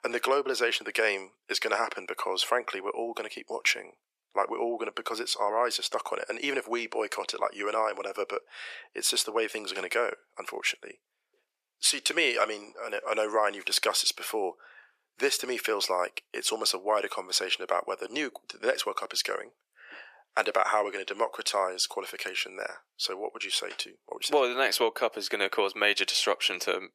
and the globalization of the game is going to happen because, frankly, we're all going to keep watching like we're all going to because it's our eyes are stuck on it and even if we boycott it like you and i and whatever but it's just the way things are going to go unfortunately see to me i mean i know ryan you've discussed this before this to me feels like it's almost a wider conversation about where the new the next world cup is going and about how we're going to democratize qualification there so what would you say to what would you say? well to? the next world cup is going to cause major disruption to